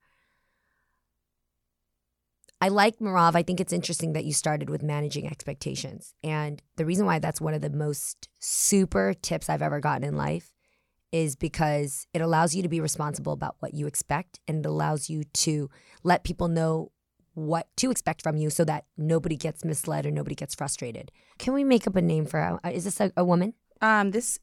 i like Marav. i think it's interesting that you started with managing expectations and the reason why that's one of the most super tips i've ever gotten in life is because it allows you to be responsible about what you expect and it allows you to let people know what to expect from you so that nobody gets misled or nobody gets frustrated can we make up a name for her is this a, a woman um, this